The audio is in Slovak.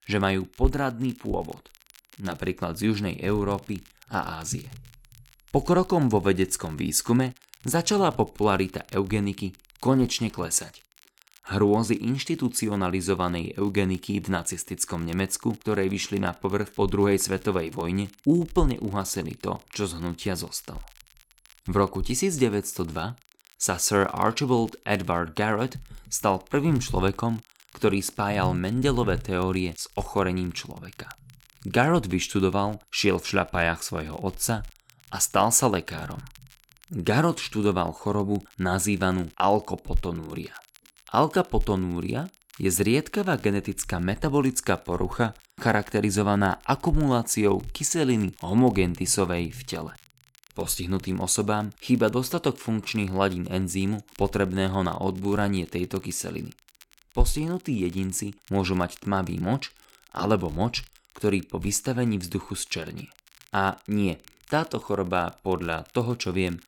že majú podradný pôvod, napríklad z Južnej Európy a Ázie. Po krokom vo vedeckom výskume začala popularita eugeniky konečne klesať. Hrôzy inštitucionalizovanej eugeniky v nacistickom Nemecku, ktoré vyšli na povrch po druhej svetovej vojne, úplne uhasili to, čo z hnutia zostalo. V roku 1902 sa Sir Archibald Edward Garrett stal prvým človekom, ktorý spájal Mendelové teórie s ochorením človeka. Garrett vyštudoval, šiel v šľapajách svojho otca a stal sa lekárom. Garrett študoval chorobu nazývanú alkopotonúria, Alkapotonúria je zriedkavá genetická metabolická porucha charakterizovaná akumuláciou kyseliny homogentisovej v tele. Postihnutým osobám chýba dostatok funkčných hladín enzýmu potrebného na odbúranie tejto kyseliny. Postihnutí jedinci môžu mať tmavý moč alebo moč, ktorý po vystavení vzduchu zčerní. A nie, táto choroba podľa toho, čo viem,